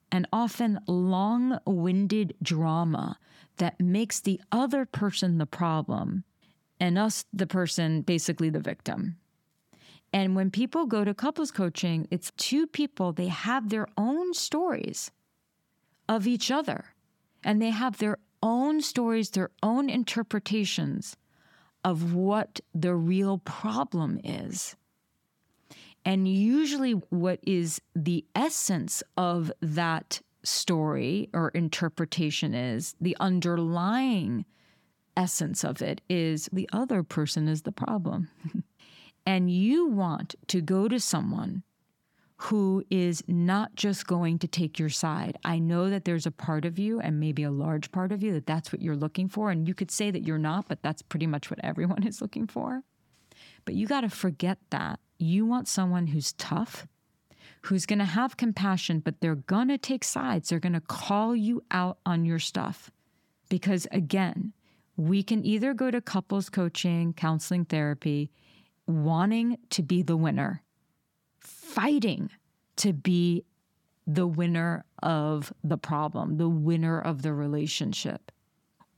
and often long-winded drama that makes the other person the problem and us the person basically the victim. And when people go to couples coaching, it's two people, they have their own stories of each other and they have their own stories, their own interpretations of what the real problem is. And usually, what is the essence of that story or interpretation is the underlying essence of it is the other person is the problem. and you want to go to someone who is not just going to take your side. I know that there's a part of you, and maybe a large part of you, that that's what you're looking for. And you could say that you're not, but that's pretty much what everyone is looking for. But you got to forget that you want someone who's tough, who's going to have compassion, but they're going to take sides. They're going to call you out on your stuff. Because again, we can either go to couples coaching, counseling, therapy, wanting to be the winner, fighting to be the winner of the problem, the winner of the relationship.